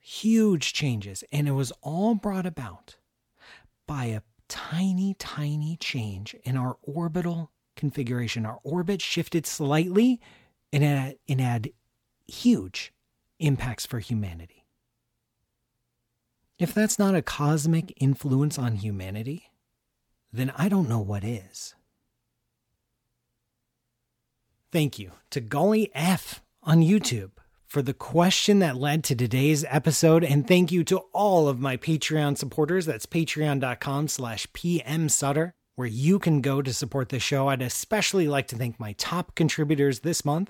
huge changes and it was all brought about by a tiny tiny change in our orbital configuration our orbit shifted slightly and it had, it had huge impacts for humanity if that's not a cosmic influence on humanity then i don't know what is thank you to gully f on youtube for the question that led to today's episode. And thank you to all of my Patreon supporters. That's patreon.com slash PM Sutter, where you can go to support the show. I'd especially like to thank my top contributors this